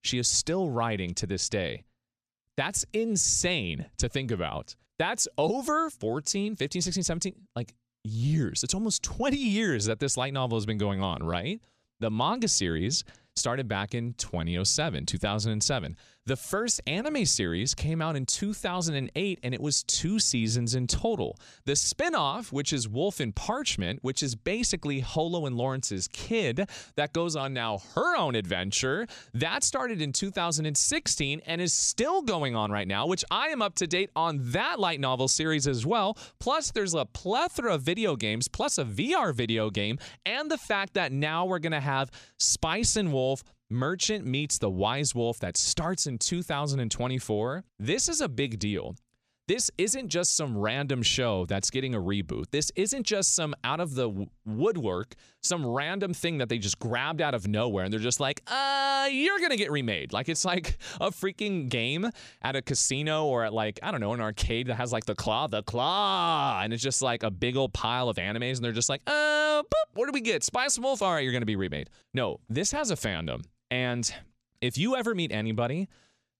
She is still writing to this day. That's insane to think about. That's over 14, 15, 16, 17, like years. It's almost 20 years that this light novel has been going on, right? The manga series. Started back in 2007, 2007. The first anime series came out in 2008 and it was two seasons in total. The spin off, which is Wolf and Parchment, which is basically Holo and Lawrence's kid that goes on now her own adventure, that started in 2016 and is still going on right now, which I am up to date on that light novel series as well. Plus, there's a plethora of video games, plus a VR video game, and the fact that now we're going to have Spice and Wolf. Wolf, merchant meets the wise wolf that starts in 2024. This is a big deal. This isn't just some random show that's getting a reboot. This isn't just some out-of-the-woodwork, w- some random thing that they just grabbed out of nowhere and they're just like, uh, you're gonna get remade. Like it's like a freaking game at a casino or at like, I don't know, an arcade that has like the claw, the claw. And it's just like a big old pile of animes, and they're just like, uh, boop, what do we get? Spice and wolf, all right, you're gonna be remade. No, this has a fandom. And if you ever meet anybody